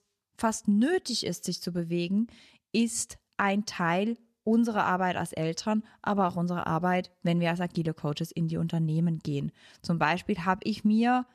fast nötig ist, sich zu bewegen, ist ein Teil unserer Arbeit als Eltern, aber auch unserer Arbeit, wenn wir als Agile-Coaches in die Unternehmen gehen. Zum Beispiel habe ich mir,